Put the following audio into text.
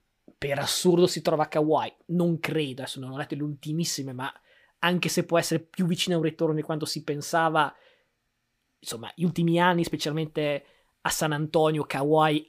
per assurdo si trova a Kawhi, non credo, adesso non ho le ultimissime, ma anche se può essere più vicino a un ritorno di quanto si pensava, insomma gli ultimi anni specialmente... A San Antonio Kawhi